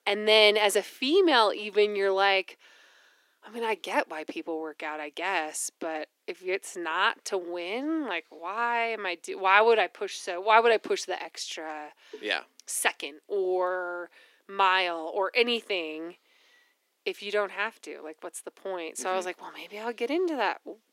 And then as a female, even you're like, I mean, I get why people work out, I guess, but if it's not to win, like why am I do why would I push so why would I push the extra yeah second or mile or anything? if you don't have to like what's the point so mm-hmm. i was like well maybe i'll get into that